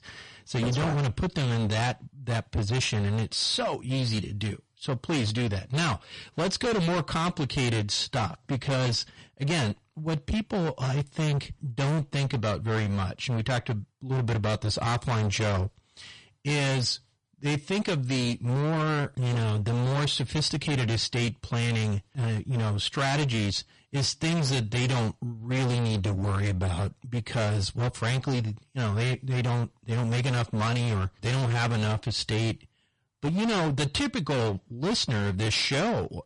So That's you don't want to put them in that that position. And it's so easy to do. So please do that. Now let's go to more complicated stuff because again, what people I think don't think about very much, and we talked a little bit about this offline Joe, is they think of the more, you know, the more sophisticated estate planning, uh, you know, strategies is things that they don't really need to worry about because, well, frankly, you know, they, they don't they don't make enough money or they don't have enough estate. But you know, the typical listener of this show,